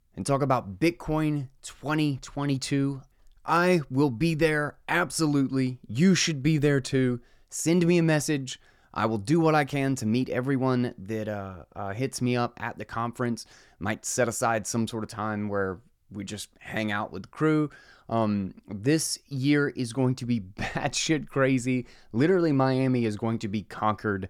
and talk about Bitcoin 2022. I will be there absolutely. You should be there too. Send me a message. I will do what I can to meet everyone that uh, uh, hits me up at the conference. Might set aside some sort of time where we just hang out with the crew. Um, this year is going to be batshit crazy. Literally, Miami is going to be conquered